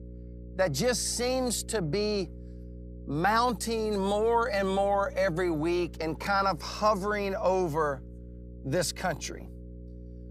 that just seems to be mounting more and more every week and kind of hovering over this country.